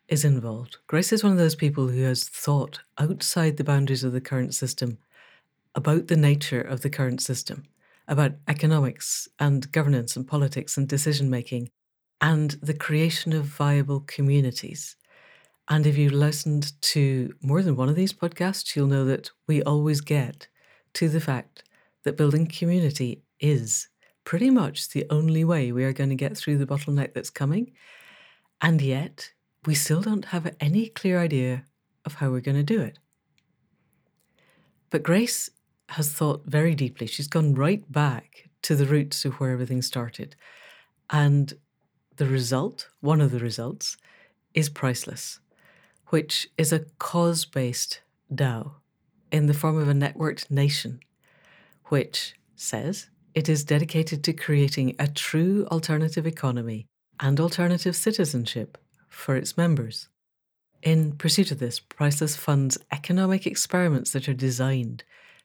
is involved. Grace is one of those people who has thought outside the boundaries of the current system about the nature of the current system, about economics and governance and politics and decision making and the creation of viable communities. And if you've listened to more than one of these podcasts, you'll know that we always get to the fact that building community is pretty much the only way we are going to get through the bottleneck that's coming. And yet, we still don't have any clear idea of how we're going to do it but grace has thought very deeply she's gone right back to the roots of where everything started and the result one of the results is priceless which is a cause-based dao in the form of a networked nation which says it is dedicated to creating a true alternative economy and alternative citizenship For its members. In pursuit of this, Priceless funds economic experiments that are designed